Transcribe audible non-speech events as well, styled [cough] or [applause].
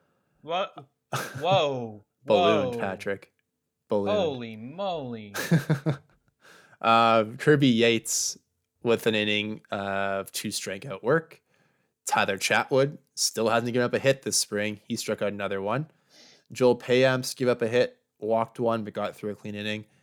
Whoa. Whoa. [laughs] ballooned, Patrick. Ballooned. Holy moly. [laughs] uh, Kirby Yates with an inning of two strikeout work. Tyler Chatwood still hasn't given up a hit this spring. He struck out another one. Joel Payamps gave up a hit. Walked one, but got through a clean inning.